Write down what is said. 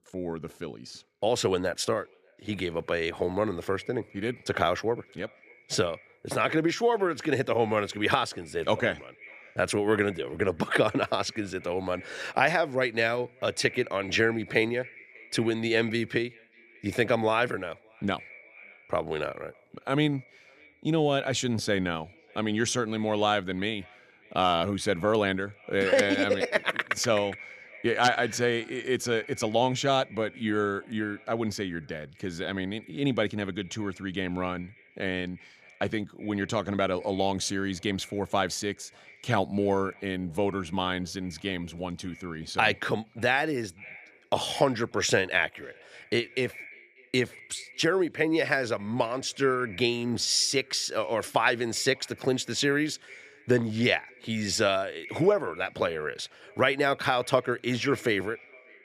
for the Phillies. Also in that start, he gave up a home run in the first inning. He did. To Kyle Schwarber. Yep. So it's not gonna be Schwarber. It's gonna hit the home run. It's gonna be Hoskins at the okay. home run. That's what we're gonna do. We're gonna book on Hoskins at the home run. I have right now a ticket on Jeremy Pena to win the MVP. Do you think I'm live or no? No. Probably not, right? I mean, you know what? I shouldn't say no. I mean, you're certainly more live than me, uh, who said Verlander. I mean, so, yeah, I, I'd say it's a it's a long shot, but you're you're I wouldn't say you're dead because I mean anybody can have a good two or three game run, and I think when you're talking about a, a long series, games four, five, six count more in voters' minds than games one, two, three. So I com- that is hundred percent accurate. It, if if Jeremy Pena has a monster game six or five and six to clinch the series, then yeah, he's uh, whoever that player is. Right now, Kyle Tucker is your favorite.